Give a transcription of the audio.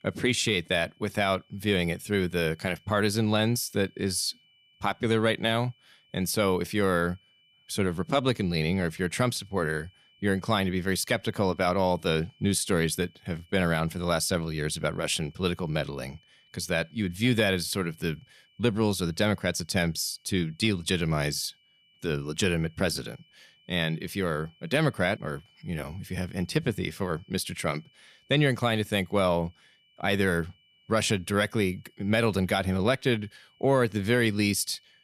appreciate that without viewing it through the kind of partisan lens that is popular right now and so if you're sort of republican leaning or if you're a trump supporter you're inclined to be very skeptical about all the news stories that have been around for the last several years about russian political meddling because that you would view that as sort of the liberals or the democrats attempts to delegitimize the legitimate president and if you're a democrat or you know if you have antipathy for mr trump then you're inclined to think well Either Russia directly meddled and got him elected, or at the very least,